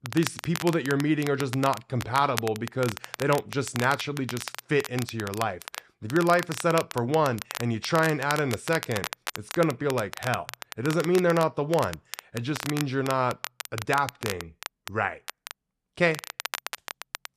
these people that you're meeting are just not compatible because they don't just naturally just fit into your life if your life is set up for one and you try and add in a second it's going to feel like hell it doesn't mean they're not the one it just means you're not adapting right. Okay.